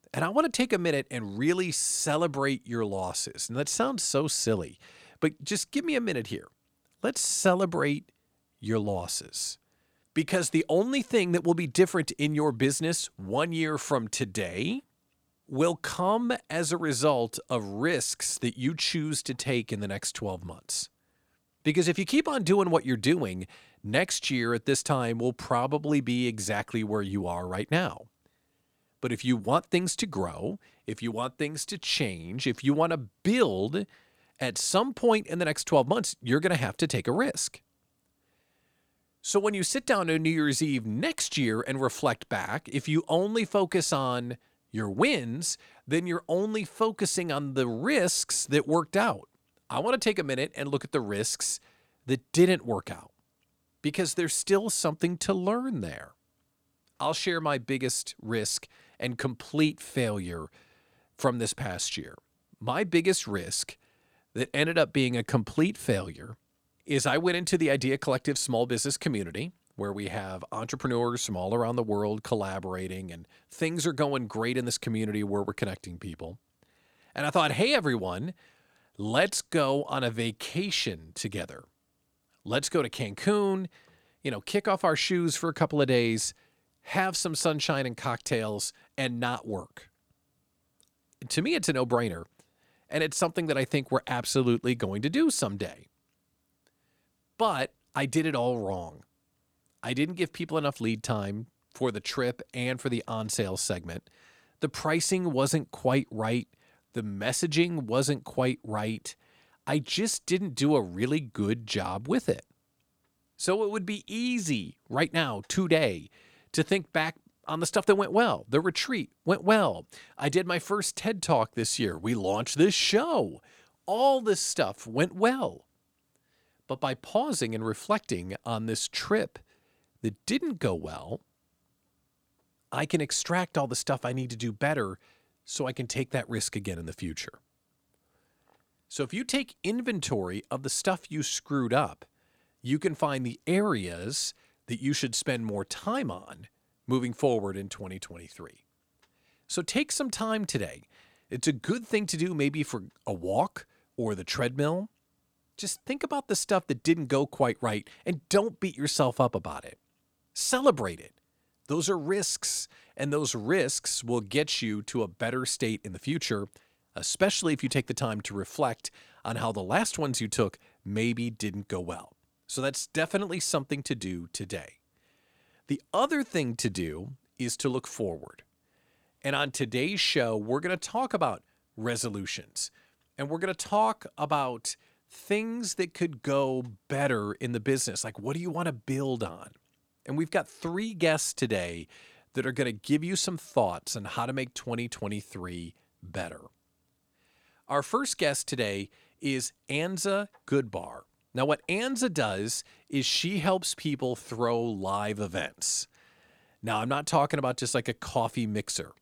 And I want to take a minute and really celebrate your losses. And that sounds so silly, but just give me a minute here. Let's celebrate your losses. Because the only thing that will be different in your business one year from today will come as a result of risks that you choose to take in the next 12 months. Because if you keep on doing what you're doing, next year at this time will probably be exactly where you are right now. But if you want things to grow, if you want things to change, if you want to build, at some point in the next 12 months, you're going to have to take a risk. So, when you sit down on New Year's Eve next year and reflect back, if you only focus on your wins, then you're only focusing on the risks that worked out. I want to take a minute and look at the risks that didn't work out because there's still something to learn there. I'll share my biggest risk and complete failure from this past year. My biggest risk that ended up being a complete failure. Is I went into the Idea Collective small business community where we have entrepreneurs from all around the world collaborating and things are going great in this community where we're connecting people. And I thought, hey, everyone, let's go on a vacation together. Let's go to Cancun, you know, kick off our shoes for a couple of days, have some sunshine and cocktails, and not work. And to me, it's a no brainer. And it's something that I think we're absolutely going to do someday. But I did it all wrong. I didn't give people enough lead time for the trip and for the on sale segment. The pricing wasn't quite right. The messaging wasn't quite right. I just didn't do a really good job with it. So it would be easy right now, today, to think back on the stuff that went well. The retreat went well. I did my first TED talk this year. We launched this show. All this stuff went well. But by pausing and reflecting on this trip that didn't go well, I can extract all the stuff I need to do better so I can take that risk again in the future. So, if you take inventory of the stuff you screwed up, you can find the areas that you should spend more time on moving forward in 2023. So, take some time today. It's a good thing to do, maybe for a walk or the treadmill. Just think about the stuff that didn't go quite right and don't beat yourself up about it. Celebrate it. Those are risks, and those risks will get you to a better state in the future, especially if you take the time to reflect on how the last ones you took maybe didn't go well. So that's definitely something to do today. The other thing to do is to look forward. And on today's show, we're going to talk about resolutions and we're going to talk about. Things that could go better in the business? Like, what do you want to build on? And we've got three guests today that are going to give you some thoughts on how to make 2023 better. Our first guest today is Anza Goodbar. Now, what Anza does is she helps people throw live events. Now, I'm not talking about just like a coffee mixer,